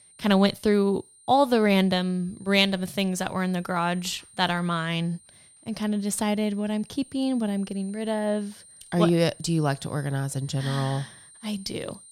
kind of went through all the random random things that were in the garage that are mine and kind of decided what I'm keeping, what I'm getting rid of. Are what, you? Do you like to organize in general? I do.